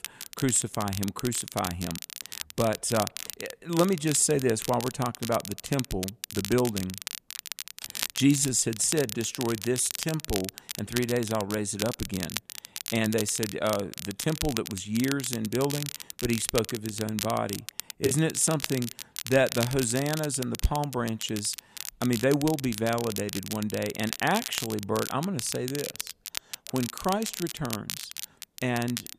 Crucify him, Crucify him. But uh, let me just say this while we're talking about the temple, the building. Jesus had said, Destroy this temple, in three days I'll raise it up again. And they said, uh, The temple that was years in building, but he spoke of his own body. Isn't it something that the hosannas and the palm branches, I mean, they will be validated one day? And actually, Bert, I'm going to say this. When Christ returns, and